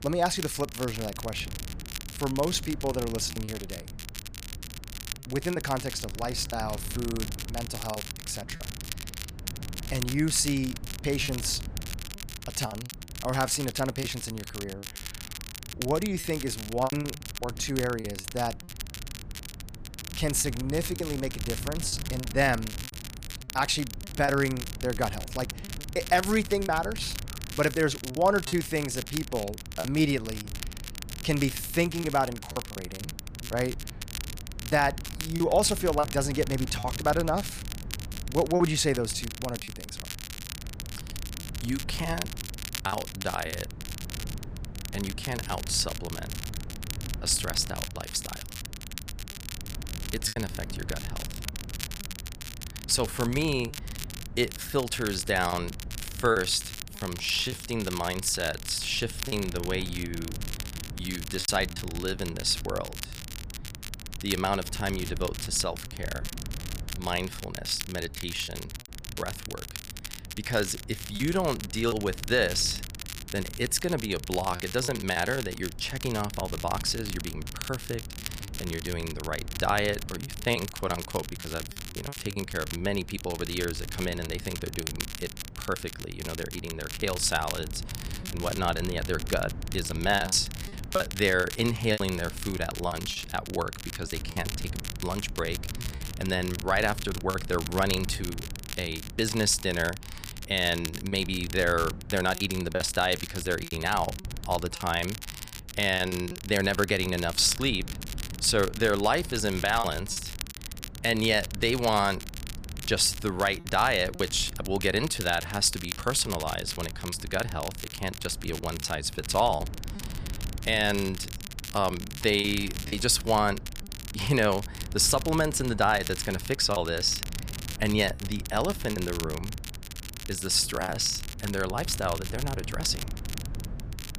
Let me ask you the flip version of that question for most people that are listening here today. Within the context of lifestyle, food, mental health, etc. And you see patients a ton or have seen a ton of patients in your career, what do you think is one or two areas that can significantly make a difference in them actually bettering their gut health. Like everything matters, but if there's one or two things that people immediately can be thinking about incorporating, right, that you also feel like doesn't get maybe talked about enough, what, what would you say those two, one or two things are? You can't out diet and you can't out supplement a stressed out lifestyle. It's going to affect your gut health. So, for me, it filters down first from shifting the mindsets, shifting the way you, you decide to live in this world, the amount of time you devote to self care, mindfulness, meditation, breath work. Because if you don't deal with this, then it's going to be a block. It doesn't matter that you're checking off all the boxes. You're being perfect, and you're doing the right diet, or you think, quote unquote, because I've, you know, taken care of many people over the years that come in and they think they're doing it perfectly. You know, they're eating their kale salads and whatnot, and yet their gut is a mess. But they're inhaling their food at lunch at work because they can't take a lunch break, and then right after the work they're running to a business dinner. And maybe they' they're not eating the best diet because they're eating out all the time and they're never getting enough sleep. So their life is imbalanced. and yet they want just the right diet, which we'll get into that has to be personalized when it comes to gut health. It can't just be a one-size fits all. And um, they, they just want, you know, the supplements in the diet that's going to fix all this. and yet the elephant in the room, is the stress and their lifestyle that they're not addressing?